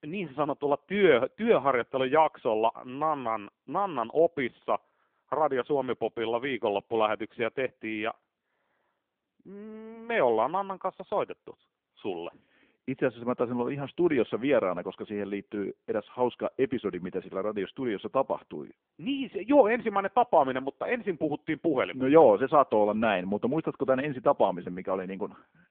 niin sanotulla työ, työharjoittelujaksolla Nannan, Nannan, opissa Radio Suomi Popilla viikonloppulähetyksiä tehtiin ja me ollaan Nannan kanssa soitettu sulle. Itse asiassa mä taisin olla ihan studiossa vieraana, koska siihen liittyy edes hauska episodi, mitä sillä radiostudiossa tapahtui. Niin, se, joo, ensimmäinen tapaaminen, mutta ensin puhuttiin puhelimessa. No joo, se saattoi olla näin, mutta muistatko tämän ensi tapaamisen, mikä oli niin